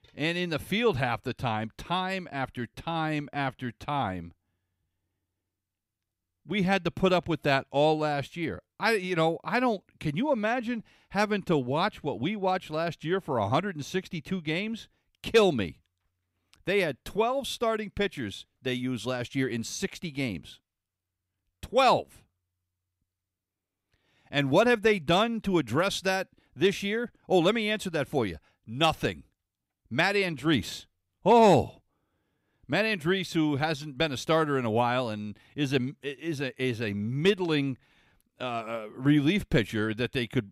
and in the field half the time, time after time after time. We had to put up with that all last year. I, you know, I don't. Can you imagine having to watch what we watched last year for 162 games? Kill me. They had 12 starting pitchers they used last year in 60 games. 12. And what have they done to address that this year? Oh, let me answer that for you. Nothing. Matt Andrees. Oh, Matt Andrees, who hasn't been a starter in a while and is a is a is a middling uh, relief pitcher that they could